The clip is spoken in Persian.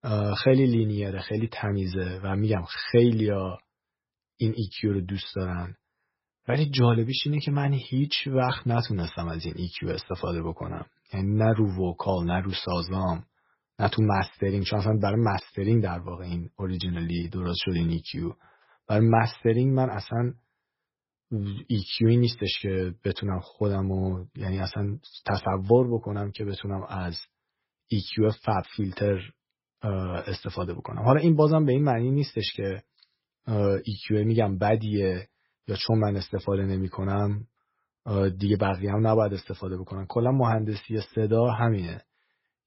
خیلی لینیره خیلی تمیزه و میگم خیلی این ایکیو رو دوست دارن ولی جالبیش اینه که من هیچ وقت نتونستم از این ایکیو استفاده بکنم یعنی نه رو وکال نه رو سازام نه تو مسترینگ چون اصلا برای مسترینگ در واقع این اوریجینالی درست شده این ایکیو برای مسترینگ من اصلا ایکیوی ای نیستش که بتونم خودمو یعنی اصلا تصور بکنم که بتونم از ایکیو فب فیلتر استفاده بکنم حالا این بازم به این معنی نیستش که ای میگم بدیه یا چون من استفاده نمی کنم دیگه بقیه هم نباید استفاده بکنم کلا مهندسی صدا همینه